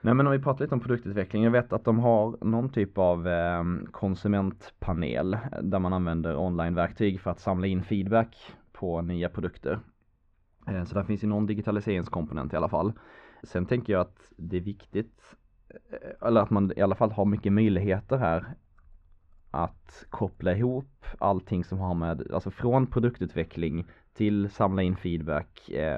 Nej men om vi pratar lite om produktutveckling. Jag vet att de har någon typ av eh, konsumentpanel där man använder onlineverktyg för att samla in feedback på nya produkter. Eh, så där finns ju någon digitaliseringskomponent i alla fall. Sen tänker jag att det är viktigt eller att man i alla fall har mycket möjligheter här att koppla ihop allting som har med, alltså från produktutveckling till samla in feedback